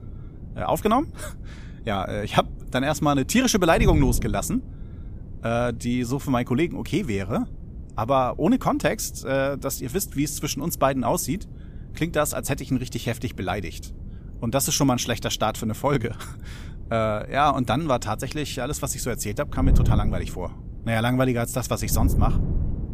äh, aufgenommen. Ja, äh, ich habe dann erstmal eine tierische Beleidigung losgelassen. Die so für meinen Kollegen okay wäre. Aber ohne Kontext, dass ihr wisst, wie es zwischen uns beiden aussieht, klingt das, als hätte ich ihn richtig heftig beleidigt. Und das ist schon mal ein schlechter Start für eine Folge. Ja, und dann war tatsächlich alles, was ich so erzählt habe, kam mir total langweilig vor. Naja, langweiliger als das, was ich sonst mache.